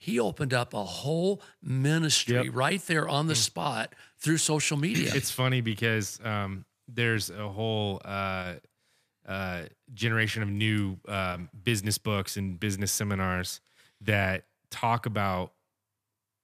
He opened up a whole ministry yep. right there on the yeah. spot through social media. It's funny because um, there's a whole uh, uh, generation of new um, business books and business seminars that talk about